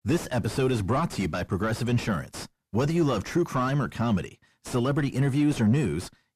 this episode is brought to you by progressive insurance whether you love true crime or comedy celebrity interviews or news